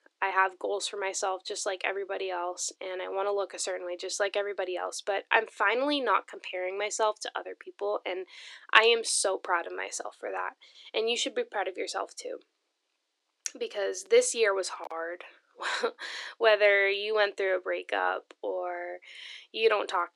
I have goals for myself just like everybody else, and I want to look a certain way just like everybody else. But I'm finally not comparing myself to other people, and I am so proud of myself for that. And you should be proud of yourself too. Because this year was hard. Whether you went through a breakup or you don't talk